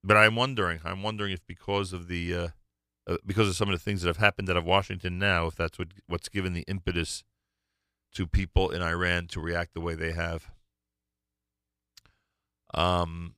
but I'm wondering. I'm wondering if, because of the, uh, uh, because of some of the things that have happened out of Washington now, if that's what, what's given the impetus to people in Iran to react the way they have um.